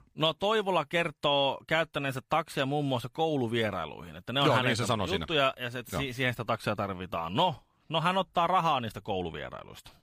No Toivola kertoo käyttäneensä taksia muun muassa kouluvierailuihin, että ne on hänen niin juttuja sanoi siinä. ja se, että Joo. siihen sitä taksia tarvitaan. No no hän ottaa rahaa niistä kouluvierailuista,